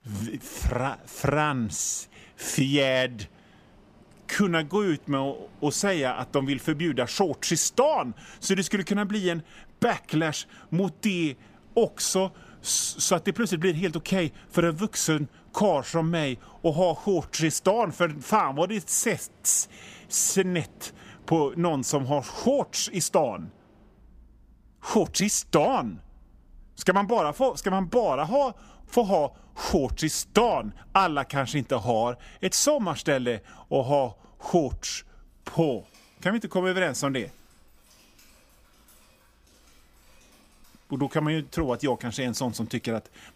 Fra, Frans Fjärd kunna gå ut med och, och säga att de vill förbjuda shorts i stan? Så det skulle kunna bli en backlash mot det också, så att det plötsligt blir helt okej okay för en vuxen kar som mig och ha shorts i stan, för fan vad det sätts snett på någon som har shorts i stan. Shorts i stan? Ska man bara, få, ska man bara ha, få ha shorts i stan? Alla kanske inte har ett sommarställe och ha shorts på. Kan vi inte komma överens om det? Och då kan man ju tro att jag kanske är en sån som tycker att